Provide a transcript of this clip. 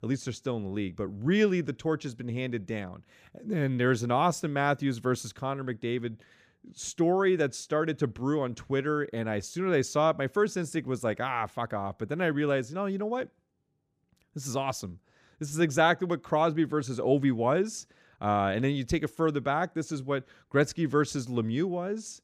at least they're still in the league. But really, the torch has been handed down. And then there's an Austin Matthews versus Connor McDavid story that started to brew on Twitter. And I, as soon as I saw it, my first instinct was like, ah, fuck off. But then I realized, no, you know what? This is awesome. This is exactly what Crosby versus Ovi was. Uh, and then you take it further back, this is what Gretzky versus Lemieux was.